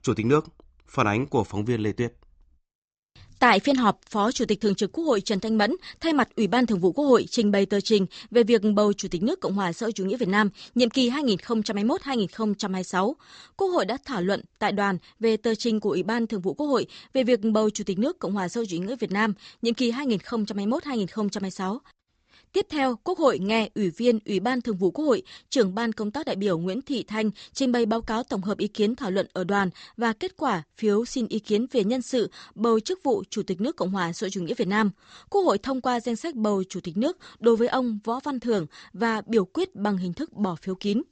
Chủ tịch nước. Phản ánh của phóng viên Lê Tuyết. Tại phiên họp, Phó Chủ tịch Thường trực Quốc hội Trần Thanh Mẫn thay mặt Ủy ban Thường vụ Quốc hội trình bày tờ trình về việc bầu Chủ tịch nước Cộng hòa Sở Chủ nghĩa Việt Nam nhiệm kỳ 2021-2026. Quốc hội đã thảo luận tại đoàn về tờ trình của Ủy ban Thường vụ Quốc hội về việc bầu Chủ tịch nước Cộng hòa Sở Chủ nghĩa Việt Nam nhiệm kỳ 2021-2026. Tiếp theo, Quốc hội nghe Ủy viên Ủy ban Thường vụ Quốc hội, Trưởng ban Công tác đại biểu Nguyễn Thị Thanh trình bày báo cáo tổng hợp ý kiến thảo luận ở đoàn và kết quả phiếu xin ý kiến về nhân sự bầu chức vụ Chủ tịch nước Cộng hòa xã hội chủ nghĩa Việt Nam. Quốc hội thông qua danh sách bầu Chủ tịch nước đối với ông Võ Văn Thưởng và biểu quyết bằng hình thức bỏ phiếu kín.